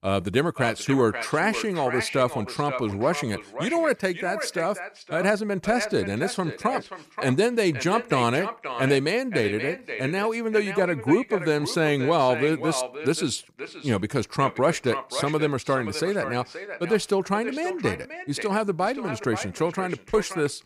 Uh, the Democrats who are trashing all this stuff when Trump was rushing it—you don't want to take that stuff. It hasn't been tested, and it's from Trump. And then they jumped on it and they mandated it. And now, even though you got a group of them saying, "Well, this this is you know because Trump rushed it," some of them are starting to say that now. But they're still trying to mandate it. You still have the Biden administration still trying to push this